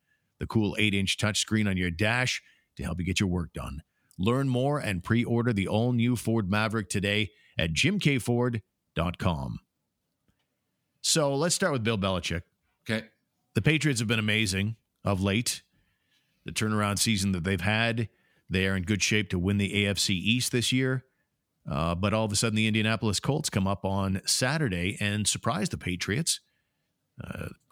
the cool eight inch touchscreen on your dash to help you get your work done. Learn more and pre order the all new Ford Maverick today at jimkford.com. So let's start with Bill Belichick. Okay. The Patriots have been amazing of late. The turnaround season that they've had. They are in good shape to win the AFC East this year, uh, but all of a sudden, the Indianapolis Colts come up on Saturday and surprise the Patriots. Uh,